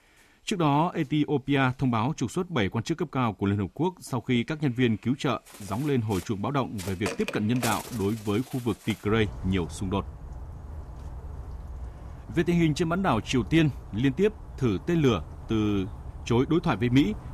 Trước đó, Ethiopia thông báo trục xuất 7 quan chức cấp cao của Liên Hợp Quốc sau khi các nhân viên cứu trợ gióng lên hồi chuông báo động về việc tiếp cận nhân đạo đối với khu vực Tigray nhiều xung đột. Về tình hình trên bán đảo Triều Tiên, liên tiếp thử tên lửa từ chối đối thoại với Mỹ